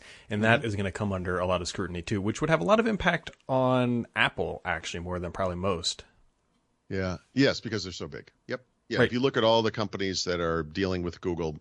and that mm-hmm. is going to come under a lot of scrutiny too, which would have a lot of impact on Apple. Actually, more than probably most. Yeah. Yes, because they're so big. Yep. Yeah. Right. If you look at all the companies that are dealing with Google,